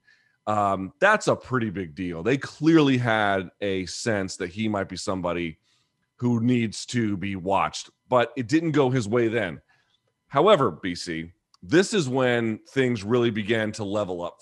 um, that's a pretty big deal. They clearly had a sense that he might be somebody who needs to be watched, but it didn't go his way then. However, BC. This is when things really began to level up